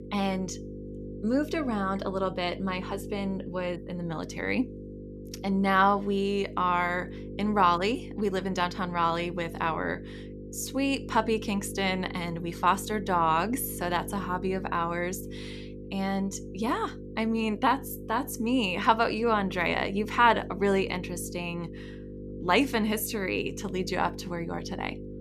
and moved around a little bit. My husband was in the military. And now we are in Raleigh. We live in downtown Raleigh with our. Sweet puppy Kingston, and we foster dogs, so that's a hobby of ours. And yeah, I mean, that's that's me. How about you, Andrea? You've had a really interesting life and history to lead you up to where you are today.